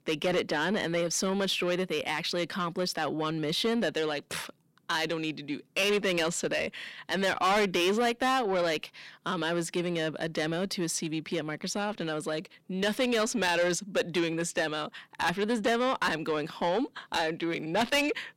they get it done, and they have so much joy that they actually accomplish that one mission that they're like, Pfft, I don't need to do anything else today. And there are days like that where, like, um, I was giving a, a demo to a CVP at Microsoft and I was like, nothing else matters but doing this demo. After this demo, I'm going home. I'm doing nothing.